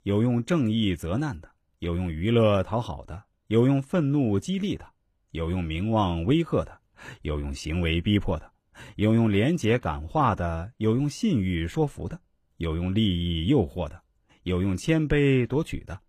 有用正义责难的，有用娱乐讨好的，有用愤怒激励的，有用名望威吓的。”有用行为逼迫的，有用廉洁感化的，有用信誉说服的，有用利益诱惑的，有用谦卑夺取的